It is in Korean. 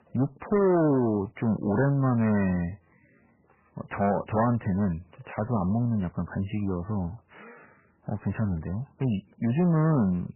육포 좀 오랜만에 저, 저한테는 자주 안 먹는 약간 간식이어서, 어 괜찮은데요. 그러니까 유, 요즘은